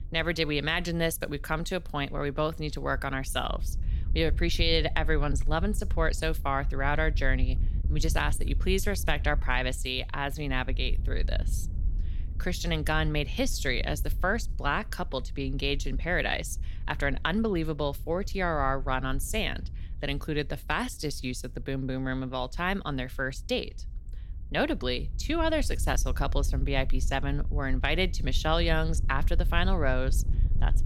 Never did we imagine this, but we've come to a point where we both need to work on ourselves. We have appreciated everyone's love and support so far throughout our journey, and we just ask that you please respect our privacy as we navigate through this. Christian and Gunn made history as the first Black couple to be engaged in paradise after an unbelievable 4TRR run on sand that included the fastest use of the Boom Boom Room of all time on their first date. Notably, two other successful couples from BIP7 were invited to Michelle Young's after the final rose. That's